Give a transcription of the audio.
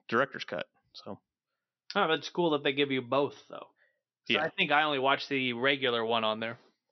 director's cut so oh that's cool that they give you both though so yeah i think i only watch the regular one on there